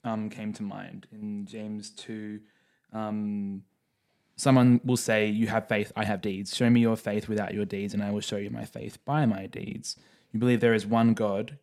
um, came to mind in James 2. Um, someone will say, You have faith, I have deeds. Show me your faith without your deeds, and I will show you my faith by my deeds. You believe there is one God,